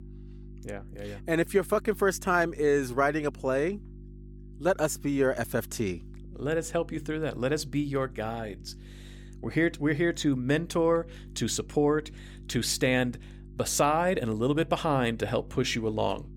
yeah yeah yeah. And if your fucking first time is writing a play, let us be your FFT. Let us help you through that. Let us be your guides. We're here. To, we're here to mentor, to support, to stand beside and a little bit behind to help push you along.